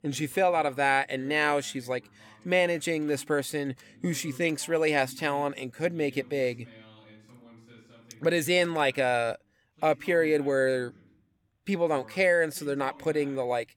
and she fell out of that. And now she's like managing this person who she thinks really has talent and could make it big, but is in like a a period where people don't care, and so they're not putting the like